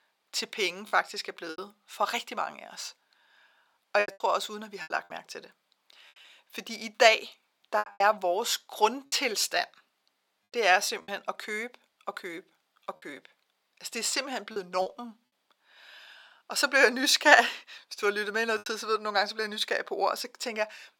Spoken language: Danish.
til penge faktisk er blevet for rigtig mange af os. Og jeg tror også, uden at vi har lagt mærke til det. Fordi i dag, der er vores grundtilstand, det er simpelthen at købe og købe og købe. Altså det er simpelthen blevet normen og så blev jeg nysgerrig, hvis du har lyttet med i noget tid, så ved du, nogle gange, så bliver jeg nysgerrig på ord, og så tænker jeg,